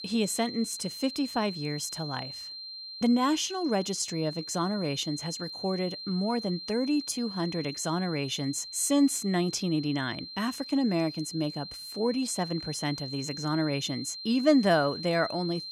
He is sentenced to 55 years to life. The National Registry of Exonerations has recorded more than 3200 exonerations since 1989. African Americans make up 47% of these exonerations even though they are only